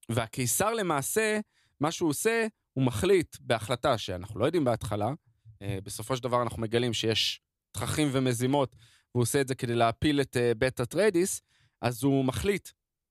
והקיסר למעשה, מה שהוא עושה, הוא מחליט בהחלטה שאנחנו לא יודעים בהתחלה, בסופו של דבר אנחנו מגלים שיש תככים ומזימות, והוא עושה את זה כדי להפיל את בית טריידיס, אז הוא מחליט